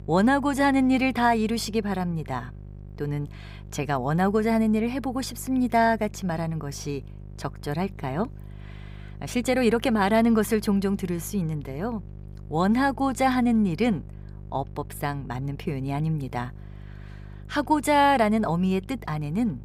원하고자 하는 일을 다 이루시기 바랍니다. 또는 제가 원하고자 하는 일을 해보고 싶습니다. 같이 말하는 것이 적절할까요? 실제로 이렇게 말하는 것을 종종 들을 수 있는데요. 원하고자 하는 일은 어법상 맞는 표현이 아닙니다. 하고자라는 어미의 뜻 안에는